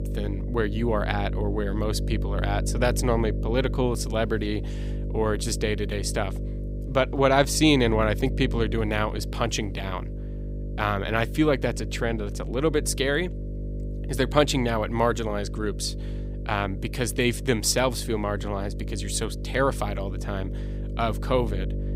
than where you are at or where most people are at. So that's normally political, celebrity, or just day to day stuff. But what I've seen and what I think people are doing now is punching down. Um, and I feel like that's a trend that's a little bit scary. Is they're punching now at marginalized groups um, because they themselves feel marginalized because you're so terrified all the time of COVID